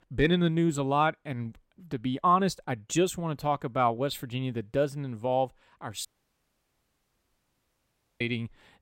Been in the news a lot and. To be honest, I just want to talk about West Virginia that doesn't involve our dominating